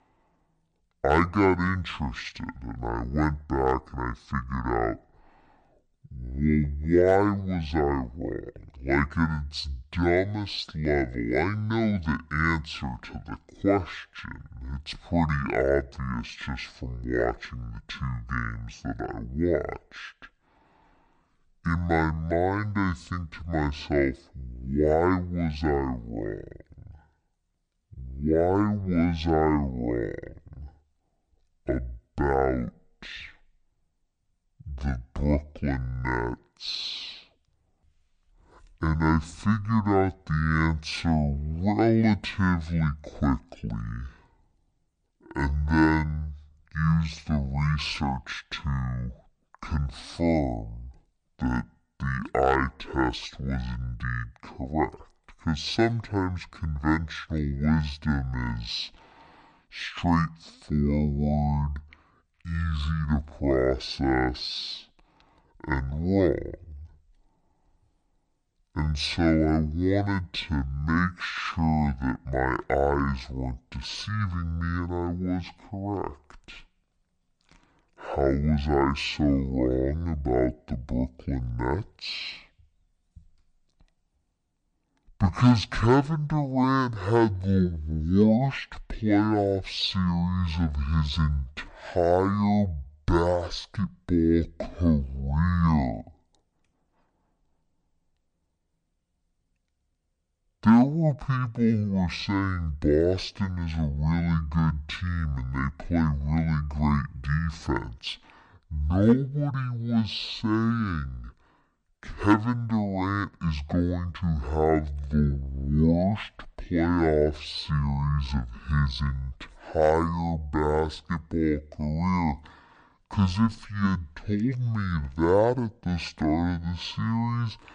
I got interested and I went back and I figured out, well, why was I wrong? Like at its dumbest level, I know the answer to the question. It's pretty obvious just from watching the two games that I watched. In my mind, I think to myself, why was I wrong? Why was I wrong about the Brooklyn Nets? And I figured out the answer relatively quickly and then used the research to confirm that the eye test was indeed correct. Because sometimes conventional wisdom is straightforward, easy to process, and wrong. And so I wanted to make sure that my eyes weren't deceiving me and I was correct. How was I so wrong about the Brooklyn Nets? because Kevin Durant had the worst playoff series of his entire basketball career. There were people who were saying Boston is a really good team and they play really great defense. Nobody was saying Kevin Durant is going to have the worst playoff series of his entire basketball career. Cuz if he had told me that at the start of the series,